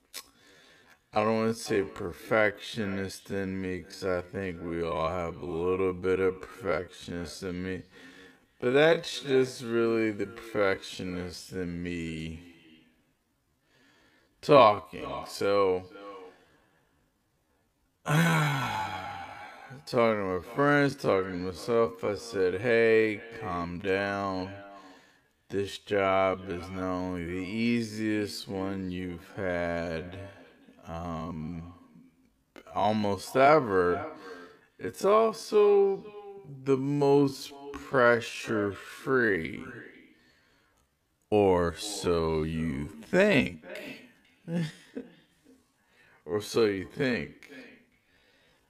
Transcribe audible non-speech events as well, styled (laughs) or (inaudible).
I don't want to say perfectionist in me because I think we all have a little bit of perfectionist in me. But that's just really the perfectionist in me talking. So, uh, talking to my friends, talking to myself, I said, hey, calm down. This job is not only the easiest one you've had um, almost ever, it's also the most pressure free, or so you think. (laughs) or so you think.